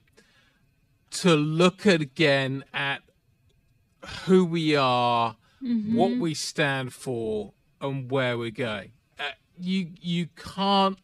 to look again at who we are, mm-hmm. what we stand for, and where we go. Uh, you you can't